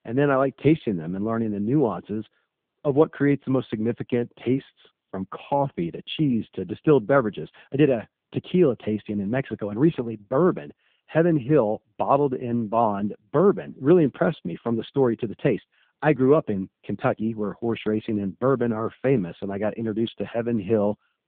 and then I like tasting them and learning the nuances of what creates the most significant tastes from coffee to cheese to distilled beverages. I did a tequila tasting in Mexico and recently bourbon Heaven Hill Bottled in Bond bourbon it really impressed me from the story to the taste. I grew up in Kentucky where horse racing and bourbon are famous and I got introduced to Heaven Hill